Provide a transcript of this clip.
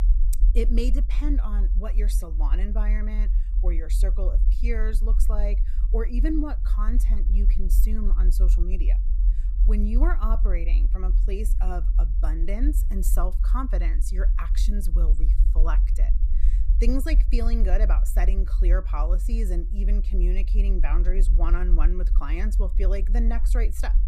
it may depend on what your salon environment or your circle of peers looks like, or even what content you consume on social media. When you are operating from a place of abundance and self confidence, your actions will reflect it. Things like feeling good about setting clear policies and even communicating boundaries one on one with clients will feel like the next right step